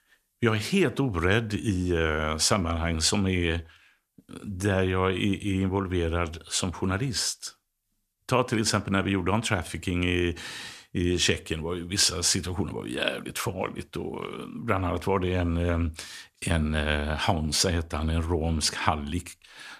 Jag är helt orädd i eh, sammanhang som är... Där jag är involverad som journalist. Ta till exempel när vi gjorde en trafficking i Tjeckien. I vissa situationer var jävligt farligt. Och bland annat var det en, en hetan en romsk hallik